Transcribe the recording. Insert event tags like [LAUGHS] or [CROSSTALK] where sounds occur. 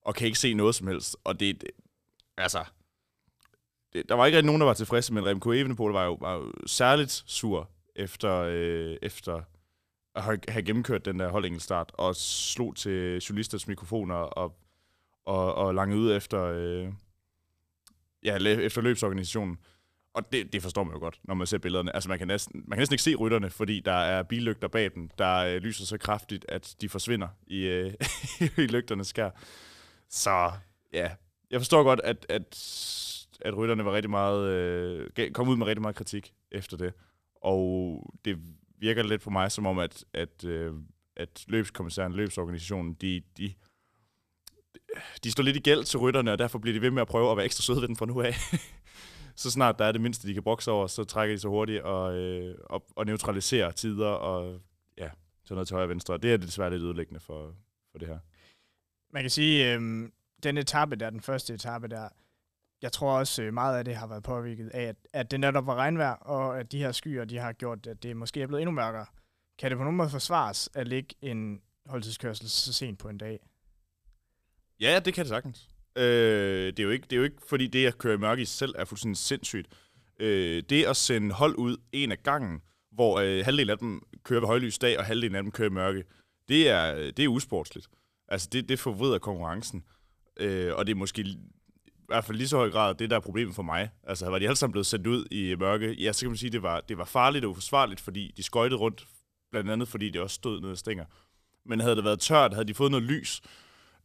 og kan ikke se noget som helst. Og det er altså... Det, der var ikke rigtig nogen, der var tilfredse med, Remco Evenepoel var, jo, var jo særligt sur efter, øh, efter at have gennemkørt den der start, Og slog til journalistens mikrofoner og, og, og langede ud efter øh, ja, løbsorganisationen. Og det, det forstår man jo godt, når man ser billederne. altså Man kan næsten, man kan næsten ikke se rytterne, fordi der er billygter bag dem, der er, øh, lyser så kraftigt, at de forsvinder i, øh, [LAUGHS] i lygternes skær. Så ja, jeg forstår godt, at... at at rytterne var meget, kom ud med rigtig meget kritik efter det. Og det virker lidt for mig som om, at, at, at og løbsorganisationen, de, de, de står lidt i gæld til rytterne, og derfor bliver de ved med at prøve at være ekstra søde ved den fra nu af. [LAUGHS] så snart der er det mindste, de kan brokse over, så trækker de så hurtigt og, og, og neutraliserer tider og ja, til noget til højre og venstre. Det er det desværre lidt ødelæggende for, for, det her. Man kan sige, at øh, den etape der, den første etape der, jeg tror også, meget af det har været påvirket af, at, at det netop var regnvejr, og at de her skyer de har gjort, at det måske er blevet endnu mørkere. Kan det på nogen måde forsvares at ligge en holdtidskørsel så sent på en dag? Ja, det kan det sagtens. Øh, det, er jo ikke, det er jo ikke, fordi det at køre i mørke i sig selv er fuldstændig sindssygt. Øh, det at sende hold ud en af gangen, hvor øh, halvdelen af dem kører ved højlysdag, dag, og halvdelen af dem kører i mørke, det er, det er usportsligt. Altså, det, det forvrider konkurrencen. Øh, og det er måske i hvert fald lige så høj grad, det der er problemet for mig. Altså, var de alle sammen blevet sendt ud i mørke? Ja, så kan man sige, at det, var, det var farligt og uforsvarligt, fordi de skøjtede rundt, blandt andet fordi de også stod med og stænger. Men havde det været tørt, havde de fået noget lys,